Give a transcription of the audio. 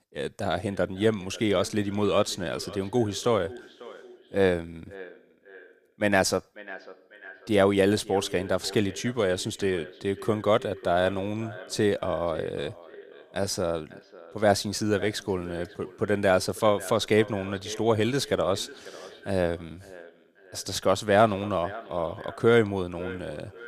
der henter den hjem, måske også lidt imod oddsene. Altså, det er jo en god historie. Øh, men altså, det er jo i alle sportsgrene, der er forskellige typer, jeg synes, det, det er kun godt, at der er nogen til at... Øh, altså på hver sin side af vekskolenne på, på den der altså for, for at skabe nogle af de store helte, skal der også øh, altså der skal også være nogen at, at, at køre imod nogle